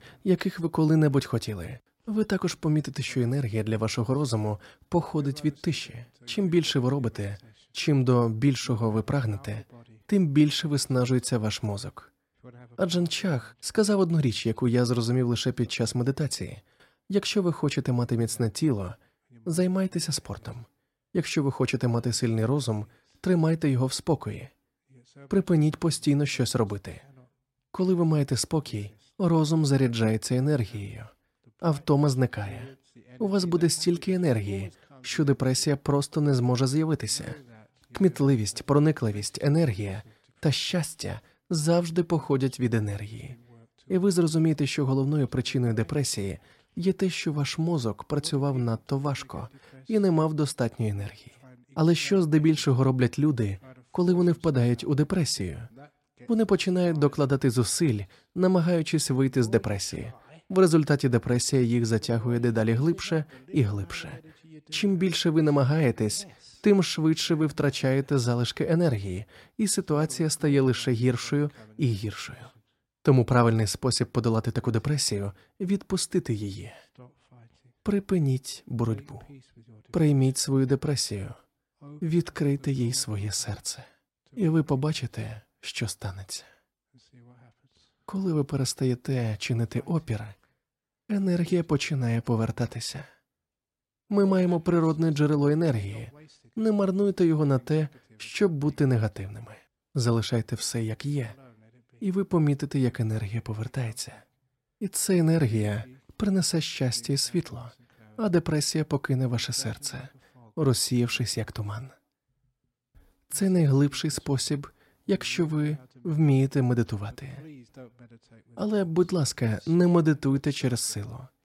яких ви коли-небудь хотіли. Ви також помітите, що енергія для вашого розуму походить від тиші. Чим більше ви робите. Чим до більшого ви прагнете, тим більше виснажується ваш мозок. Аджан чах сказав одну річ, яку я зрозумів лише під час медитації. Якщо ви хочете мати міцне тіло, займайтеся спортом, якщо ви хочете мати сильний розум, тримайте його в спокої, припиніть постійно щось робити. Коли ви маєте спокій, розум заряджається енергією, а втома зникає. У вас буде стільки енергії, що депресія просто не зможе з'явитися. Кмітливість, проникливість, енергія та щастя завжди походять від енергії, і ви зрозумієте, що головною причиною депресії є те, що ваш мозок працював надто важко і не мав достатньої енергії. Але що здебільшого роблять люди, коли вони впадають у депресію, вони починають докладати зусиль, намагаючись вийти з депресії. В результаті депресія їх затягує дедалі глибше і глибше. Чим більше ви намагаєтесь Тим швидше ви втрачаєте залишки енергії, і ситуація стає лише гіршою і гіршою. Тому правильний спосіб подолати таку депресію відпустити її, припиніть боротьбу, прийміть свою депресію, відкрите їй своє серце, і ви побачите, що станеться. Коли ви перестаєте чинити опір, енергія починає повертатися. Ми маємо природне джерело енергії. Не марнуйте його на те, щоб бути негативними. Залишайте все, як є, і ви помітите, як енергія повертається. І ця енергія принесе щастя і світло, а депресія покине ваше серце, розсіявшись як туман. Це найглибший спосіб, якщо ви вмієте медитувати. Але, будь ласка, не медитуйте через силу.